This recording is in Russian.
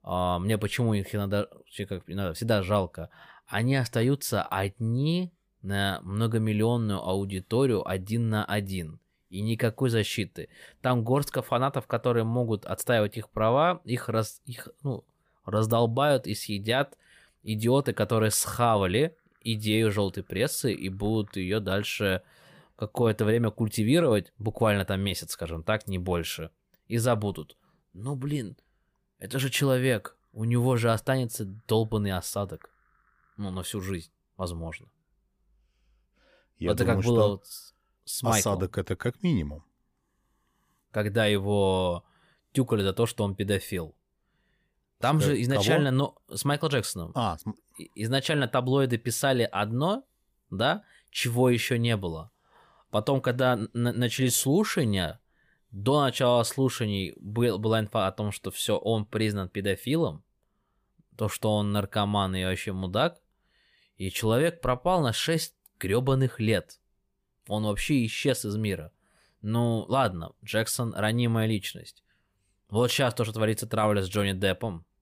Мне почему их иногда, как всегда жалко. Они остаются одни на многомиллионную аудиторию один на один и никакой защиты. Там горстка фанатов, которые могут отстаивать их права, их раз, их ну, раздолбают и съедят идиоты, которые схавали идею желтой прессы и будут ее дальше какое-то время культивировать, буквально там месяц, скажем, так не больше и забудут. Ну блин, это же человек, у него же останется долбанный осадок, ну на всю жизнь, возможно. Я это думаю, как было. С Осадок Майклом, это как минимум. Когда его тюкали за то, что он педофил. Там так же изначально, кого? ну, с Майклом Джексоном. А, с... изначально таблоиды писали одно, да, чего еще не было. Потом, когда на- начались слушания, до начала слушаний был, была инфа о том, что все, он признан педофилом, то, что он наркоман и вообще мудак. И человек пропал на 6 гребаных лет. Он вообще исчез из мира. Ну ладно, Джексон ранимая личность. Вот сейчас то, что творится, травля с Джонни Деппом.